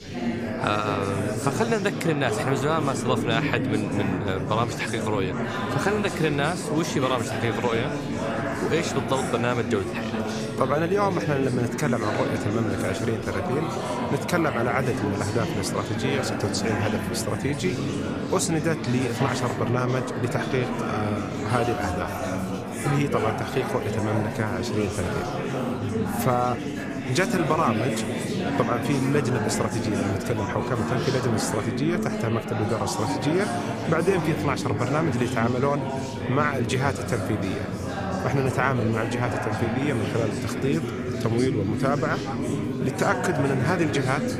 آه فخلنا نذكر الناس احنا من زمان ما استضفنا احد من من برامج تحقيق رؤيه فخلنا نذكر الناس وش هي برامج تحقيق رؤيه وايش بالضبط برنامج جوده الحياه طبعا اليوم احنا لما نتكلم عن رؤيه المملكه 2030 نتكلم على عدد من الاهداف الاستراتيجيه 96 هدف استراتيجي اسندت ل 12 برنامج لتحقيق آه هذه الاهداف. اللي هي طبعا تحقيق رؤيه المملكه 2030 فجت البرامج طبعا في اللجنه الاستراتيجيه لما نتكلم حوكمه في لجنه استراتيجيه تحتها مكتب الاداره الاستراتيجيه بعدين في 12 برنامج اللي يتعاملون مع الجهات التنفيذيه. فاحنا نتعامل مع الجهات التنفيذيه من خلال التخطيط، التمويل والمتابعه للتاكد من ان هذه الجهات